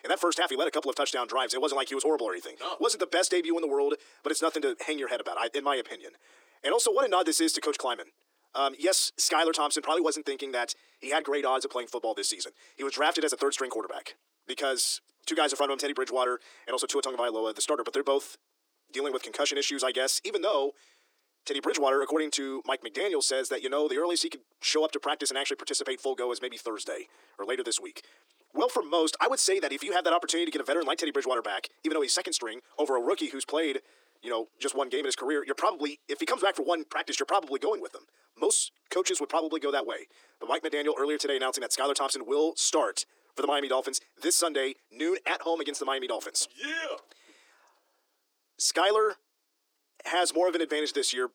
In that first half, he led a couple of touchdown drives. It wasn't like he was horrible or anything. No. Wasn't the best debut in the world, but it's nothing to hang your head about, I, in my opinion. And also, what a nod this is to Coach Kleiman. Um, yes, Skylar Thompson probably wasn't thinking that. He had great odds of playing football this season. He was drafted as a third-string quarterback because two guys in front of him: Teddy Bridgewater and also Tua Tonga the starter. But they're both dealing with concussion issues, I guess. Even though Teddy Bridgewater, according to Mike McDaniel, says that you know the earliest he could show up to practice and actually participate full go is maybe Thursday or later this week. Well, for most, I would say that if you have that opportunity to get a veteran like Teddy Bridgewater back, even though he's second string over a rookie who's played, you know, just one game in his career, you're probably, if he comes back for one practice, you're probably going with him. Most coaches would probably go that way. But Mike McDaniel earlier today announcing that Skylar Thompson will start for the Miami Dolphins this Sunday, noon at home against the Miami Dolphins. Yeah. Skyler has more of an advantage this year,